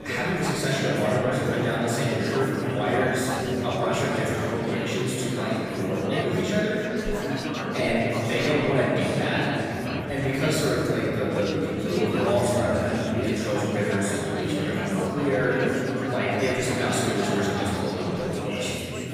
having a succession of water mills going down the same river requires a bunch of different corporations to like coordinate with each other. And they don't want to do that. And because sort of like the the the the laws around who controls rivers is really sort of unclear, like they were just like, no screw this, we're just gonna use coal even though it's worse.